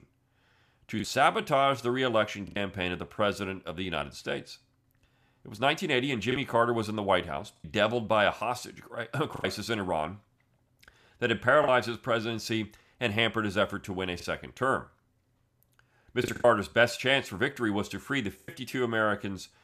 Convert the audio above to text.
to sabotage the reelection campaign of the President of the United States. It was 1980, and Jimmy Carter was in the White House, bedeviled by a hostage crisis in Iran that had paralyzed his presidency and hampered his effort to win a second term. Mr. Carter's best chance for victory was to free the 52 Americans